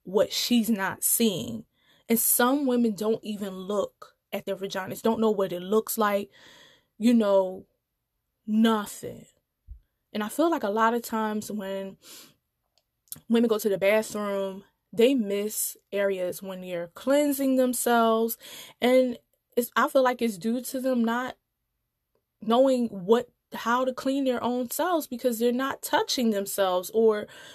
what she's not seeing. And some women don't even look at their vaginas. Don't know what it looks like. You know nothing. And I feel like a lot of times when women go to the bathroom, they miss areas when they're cleansing themselves and it's I feel like it's due to them not knowing what how to clean their own cells because they're not touching themselves, or